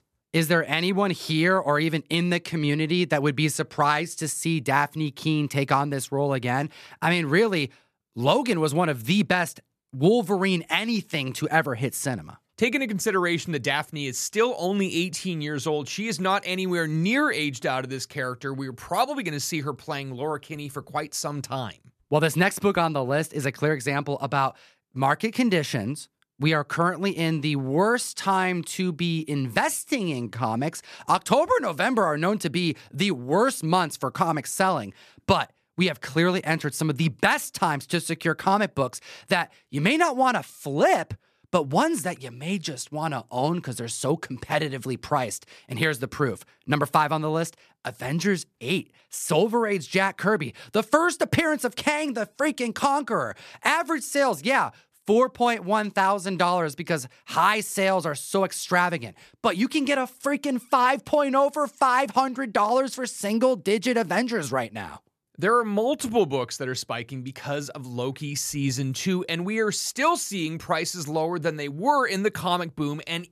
is there anyone here or even in the community that would be surprised to see daphne keene take on this role again i mean really logan was one of the best Wolverine anything to ever hit cinema. Taking into consideration that Daphne is still only 18 years old, she is not anywhere near aged out of this character. We're probably going to see her playing Laura Kinney for quite some time. While well, this next book on the list is a clear example about market conditions, we are currently in the worst time to be investing in comics. October and November are known to be the worst months for comics selling, but we have clearly entered some of the best times to secure comic books that you may not want to flip, but ones that you may just want to own because they're so competitively priced. And here's the proof. Number five on the list, Avengers 8. Silver Age Jack Kirby. The first appearance of Kang the freaking Conqueror. Average sales, yeah, $4,100 because high sales are so extravagant. But you can get a freaking 5.0 5. for $500 for single digit Avengers right now. There are multiple books that are spiking because of Loki season two, and we are still seeing prices lower than they were in the comic boom. And